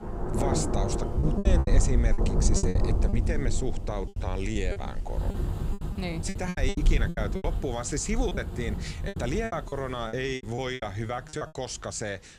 vastausta. Kuten esimerkiksi se, että miten me suhtaudutaan lievään koronaan. Niin. Sitähän ei ikinä käyty loppuun, vaan se sivuutettiin, että lievää koronaa ei voida hyväksyä, koska se